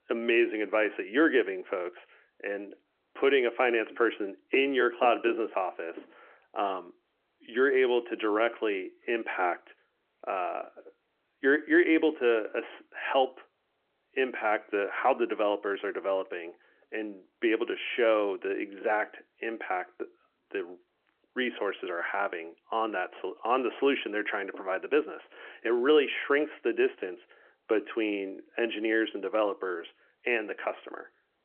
amazing advice that you're giving, folks, and putting a finance person in your cloud business office, um, you're able to directly impact. Uh, you're you're able to as- help impact the how the developers are developing and be able to show the exact impact that the resources are having on that so on the solution they're trying to provide the business it really shrinks the distance between engineers and developers and the customer